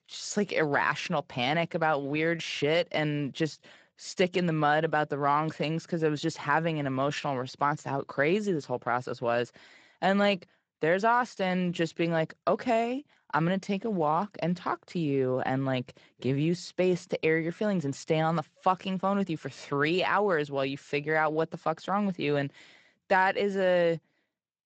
just like irrational panic about weird shit and just, Stick in the mud about the wrong things because I was just having an emotional response to how crazy this whole process was. And like, there's Austin just being like, okay, I'm gonna take a walk and talk to you and like give you space to air your feelings and stay on the fucking phone with you for three hours while you figure out what the fuck's wrong with you. And that is a